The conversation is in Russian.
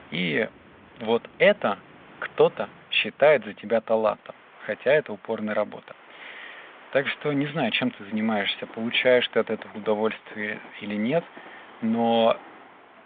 и вот это кто-то считает за тебя талантом, хотя это упорная работа. Так что не знаю, чем ты занимаешься, получаешь ты от этого удовольствие или нет, но